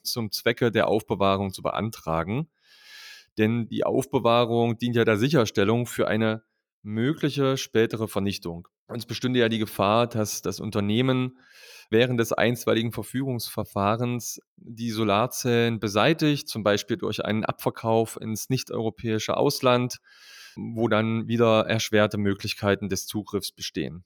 zum Zwecke der Aufbewahrung zu beantragen denn die Aufbewahrung dient ja der Sicherstellung für eine mögliche spätere Vernichtung. Uns bestünde ja die Gefahr, dass das Unternehmen während des einstweiligen Verfügungsverfahrens die Solarzellen beseitigt, zum Beispiel durch einen Abverkauf ins nicht-europäische Ausland, wo dann wieder erschwerte Möglichkeiten des Zugriffs bestehen.